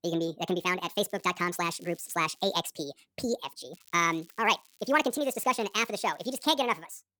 that you can be that can be found at facebook.com slash groups slash AXP P F G. Um, all right. If you want to continue this discussion after the show, if you just can't get enough of us,